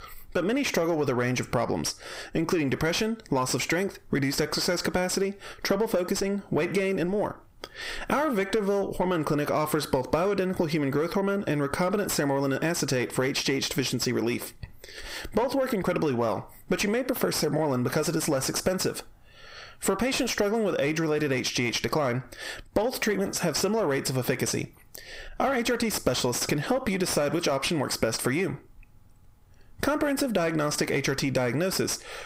but many struggle with a range of problems including depression loss of strength reduced exercise capacity trouble focusing weight gain and more our Victorville Hormone Clinic offers both bioidentical human growth hormone and recombinant and acetate for HGH deficiency relief. Both work incredibly well, but you may prefer somatropin because it is less expensive. For patients struggling with age-related HGH decline, both treatments have similar rates of efficacy. Our HRT specialists can help you decide which option works best for you. Comprehensive diagnostic HRT diagnosis